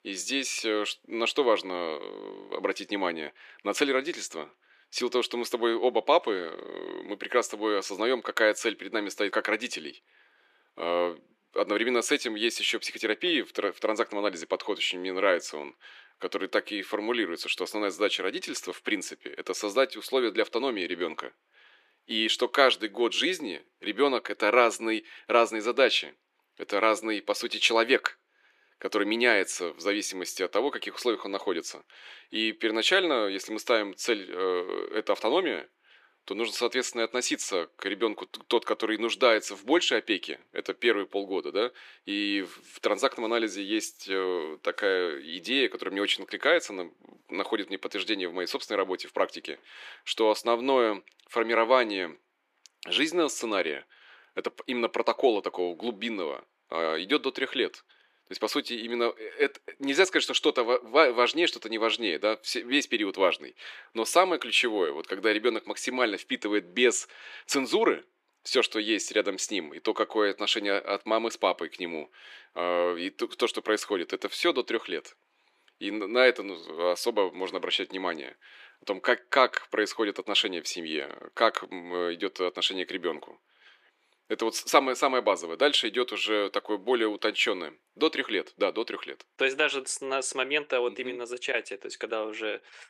И здесь на что важно обратить внимание? На цель родительства. В силу того, что мы с тобой оба папы, мы прекрасно с тобой осознаем, какая цель перед нами стоит, как родителей. Одновременно с этим есть еще психотерапия, в транзактном анализе подход очень мне нравится он. Который так и формулируется, что основная задача родительства, в принципе, это создать условия для автономии ребенка. И что каждый год жизни ребенок это разный, разные задачи. Это разный, по сути, человек, который меняется в зависимости от того, в каких условиях он находится. И первоначально, если мы ставим цель, э, это автономия то нужно, соответственно, и относиться к ребенку, тот, который нуждается в большей опеке, это первые полгода, да. И в транзактном анализе есть такая идея, которая мне очень накликается, она находит мне подтверждение в моей собственной работе, в практике, что основное формирование жизненного сценария, это именно протокола такого глубинного, идет до трех лет. То есть, по сути, именно это... Нельзя сказать, что что-то важнее, что-то не важнее, да. Весь период важный. Но самое ключевое, вот когда ребенок максимально впитывает без цензуры все, что есть рядом с ним, и то, какое отношение от мамы с папой к нему, и то, что происходит, это все до трех лет. И на это особо можно обращать внимание. О том, как, как происходит отношения в семье, как идет отношение к ребенку. Это вот самое-самое базовое. Дальше идет уже такое более утонченное До трех лет, да, до трех лет. То есть даже с, на, с момента вот mm-hmm. именно зачатия, то есть когда уже...